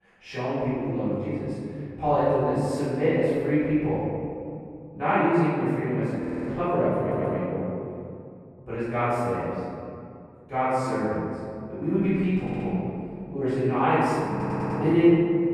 showing people the love of Jesus. Paul ends with this submit as free people. Not using your freedom as a cover up for evil, but as God's slaves, God's servants, that we would be people who are saying, No, I am submitted,